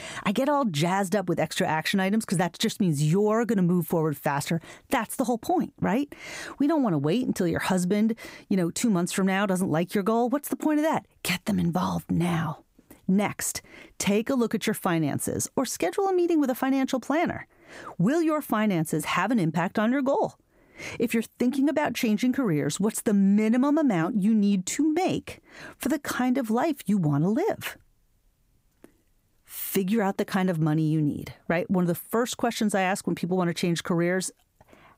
I get all jazzed up with extra action items because that just means you're going to move forward faster. That's the whole point, right? We don't want to wait until your husband, you know, two months from now doesn't like your goal. What's the point of that? Get them involved now. Next, take a look at your finances or schedule a meeting with a financial planner. Will your finances have an impact on your goal? If you're thinking about changing careers, what's the minimum amount you need to make for the kind of life you want to live? Figure out the kind of money you need, right? One of the first questions I ask when people want to change careers,